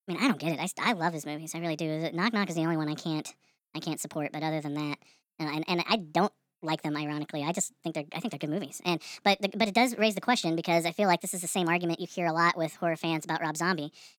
I mean, I don't get it. I, I love his movies. I really do. Knock knock is the only one I can't, I can't support, but other than that, uh, and and I don't like them ironically. I just think they're I think they're good movies. And but the but it does raise the question because I feel like this is the same argument you hear a lot with horror fans about Rob Zombie,